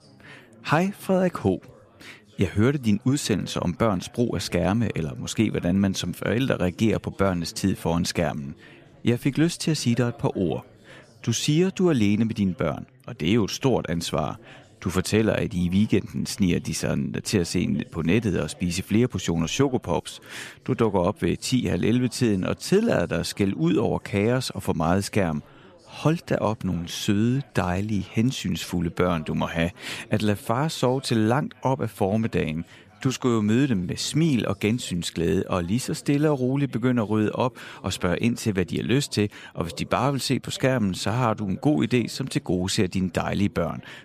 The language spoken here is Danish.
Hej Frederik H. Jeg hørte din udsendelse om børns brug af skærme, eller måske hvordan man som forældre reagerer på børnenes tid foran skærmen. Jeg fik lyst til at sige dig et par ord. Du siger, du er alene med dine børn, og det er jo et stort ansvar. Du fortæller, at i weekenden sniger de sig til at se på nettet og spise flere portioner chokopops. Du dukker op ved 10.30 tiden og tillader dig at skælde ud over kaos og for meget skærm. Hold da op nogle søde, dejlige, hensynsfulde børn, du må have. At lade far sove til langt op af formiddagen, du skal jo møde dem med smil og gensynsglæde, og lige så stille og roligt begynde at rydde op og spørge ind til, hvad de har lyst til. Og hvis de bare vil se på skærmen, så har du en god idé, som til gode ser dine dejlige børn.